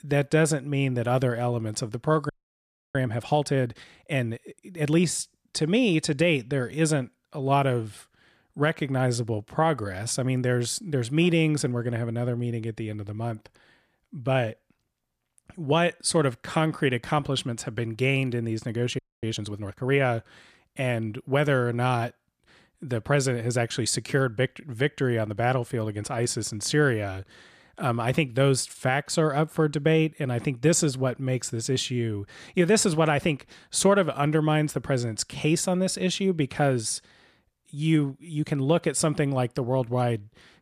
that doesn't mean that other elements of the program have halted. And at least to me, to date, there isn't a lot of recognizable progress i mean there's there's meetings and we're going to have another meeting at the end of the month but what sort of concrete accomplishments have been gained in these negotiations with north korea and whether or not the president has actually secured vict- victory on the battlefield against isis in syria um, i think those facts are up for debate and i think this is what makes this issue you know this is what i think sort of undermines the president's case on this issue because you you can look at something like the worldwide